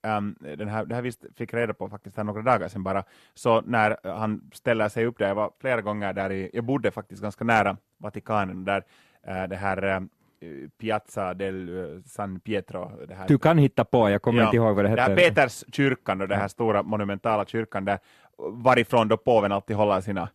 um, det här, den här fick jag reda på faktiskt här några dagar sedan, bara. så när han ställde sig upp där, jag, var flera gånger där, jag bodde faktiskt ganska nära Vatikanen, där uh, det här uh, Piazza del uh, San Pietro, det här, du kan hitta på, jag kommer ja, inte ihåg vad det här. Det här är Peterskyrkan, den mm. stora monumentala kyrkan, där varifrån då påven alltid håller sina,